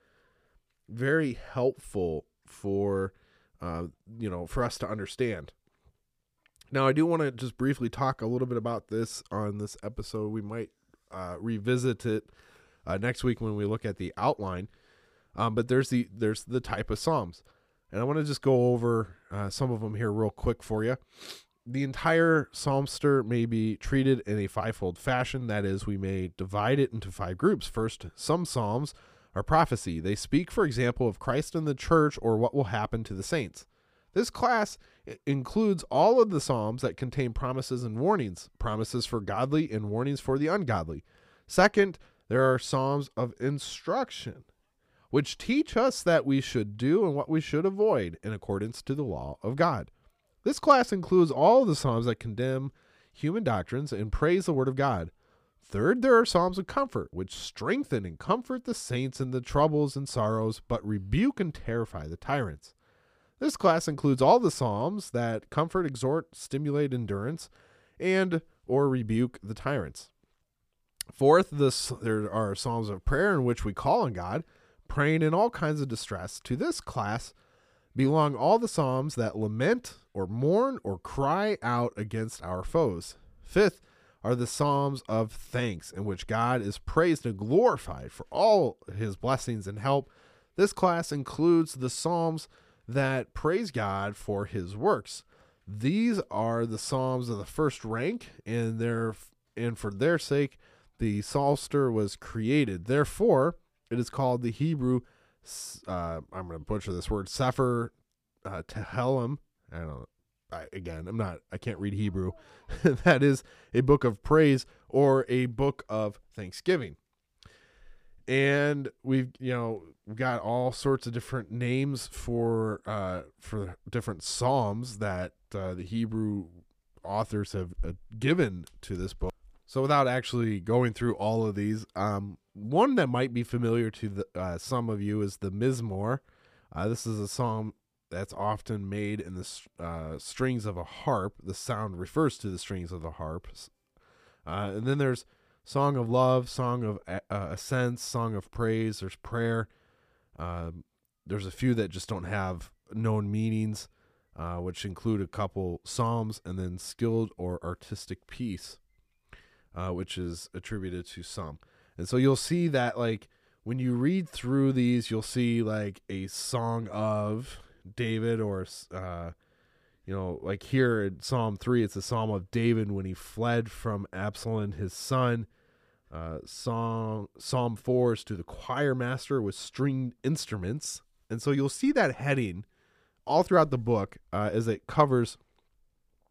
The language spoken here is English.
very helpful for uh, you know for us to understand now i do want to just briefly talk a little bit about this on this episode we might uh, revisit it uh, next week when we look at the outline um, but there's the there's the type of psalms and i want to just go over uh, some of them here real quick for you the entire psalmster may be treated in a fivefold fashion that is we may divide it into five groups first some psalms are prophecy they speak for example of Christ and the church or what will happen to the saints this class includes all of the psalms that contain promises and warnings promises for godly and warnings for the ungodly second there are psalms of instruction which teach us that we should do and what we should avoid in accordance to the law of god this class includes all of the psalms that condemn human doctrines and praise the word of god Third there are psalms of comfort which strengthen and comfort the saints in the troubles and sorrows but rebuke and terrify the tyrants. This class includes all the psalms that comfort, exhort, stimulate endurance and or rebuke the tyrants. Fourth this, there are psalms of prayer in which we call on God praying in all kinds of distress. To this class belong all the psalms that lament or mourn or cry out against our foes. Fifth are the Psalms of Thanks, in which God is praised and glorified for all His blessings and help. This class includes the Psalms that praise God for His works. These are the Psalms of the first rank, and they're, and for their sake, the psalter was created. Therefore, it is called the Hebrew. Uh, I'm going to butcher this word, Sefer uh, Tehelam. I don't know. I, again, I'm not, I can't read Hebrew. that is a book of praise or a book of thanksgiving. And we've, you know, we've got all sorts of different names for, uh, for different Psalms that, uh, the Hebrew authors have uh, given to this book. So without actually going through all of these, um, one that might be familiar to the, uh, some of you is the Mismore. Uh, this is a Psalm, that's often made in the uh, strings of a harp. The sound refers to the strings of the harp. Uh, and then there's song of love, song of uh, ascent, song of praise. There's prayer. Uh, there's a few that just don't have known meanings, uh, which include a couple psalms. And then skilled or artistic piece, uh, which is attributed to some. And so you'll see that like when you read through these, you'll see like a song of. David or uh you know like here in Psalm 3 it's a psalm of David when he fled from Absalom his son uh song Psalm 4 is to the choir master with string instruments and so you'll see that heading all throughout the book uh, as it covers